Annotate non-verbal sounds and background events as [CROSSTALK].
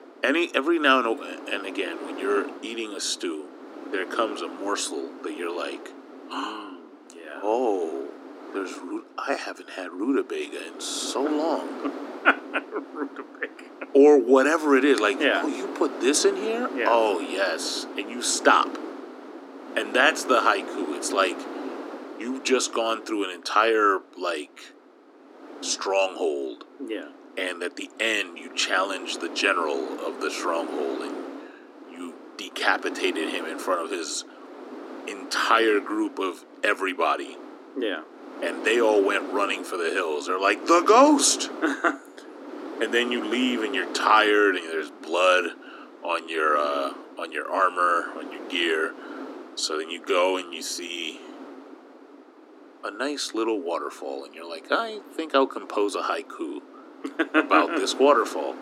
Any every now and, and again, when you're eating a stew, there comes a morsel that you're like, mm, yeah. oh, there's root. I haven't had rutabaga in so long, rutabaga, [LAUGHS] or whatever it is. Like, yeah. oh, you put this in here. Yeah. Oh, yes, and you stop, and that's the haiku. It's like." You've just gone through an entire like stronghold. Yeah. And at the end you challenge the general of the stronghold and you decapitated him in front of his entire group of everybody. Yeah. And they all went running for the hills. They're like, The ghost [LAUGHS] And then you leave and you're tired and there's blood on your uh on your armor, on your gear. So then you go and you see a nice little waterfall and you're like i think i'll compose a haiku about this waterfall